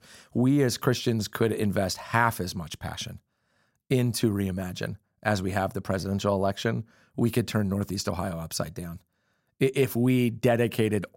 we as Christians could invest half as much passion into reimagine as we have the presidential election, we could turn Northeast Ohio upside down. If we dedicated